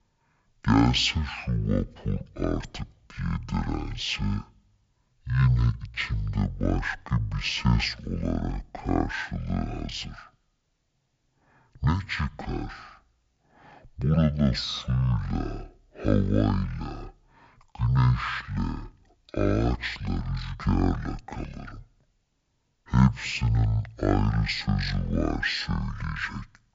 gelse şu vapur artık diye dirense, yine içimde başka bir ses olarak karşılığı hazır. Ne çıkar? Burada suyla, havayla, güneşle, ağaçla, rüzgarla kalırım. Hepsinin ayrı sözü var söyleyecek,